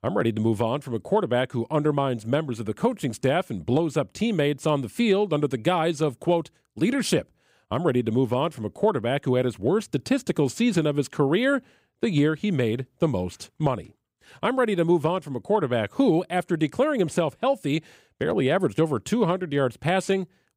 I'm ready to move on from a quarterback who undermines members of the coaching staff and blows up teammates on the field under the guise of quote leadership. I'm ready to move on from a quarterback who had his worst statistical season of his career, the year he made the most money. I'm ready to move on from a quarterback who, after declaring himself healthy, barely averaged over 200 yards passing